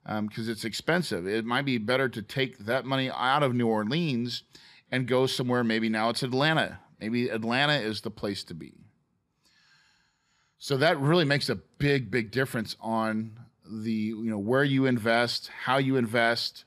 because um, it's expensive it might be better to take that money out of new orleans and go somewhere maybe now it's atlanta maybe atlanta is the place to be so that really makes a big big difference on the you know where you invest how you invest